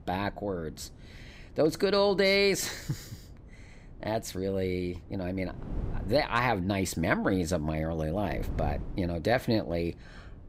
backwards. Those good old days, that's really, you know, I mean I have nice memories of my early life, but you know, definitely